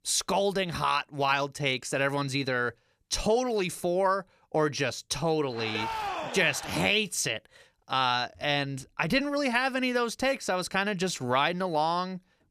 scalding hot wild takes that everyone's either totally for or just totally no! just hates it. Uh, and I didn't really have any of those takes. I was kind of just riding along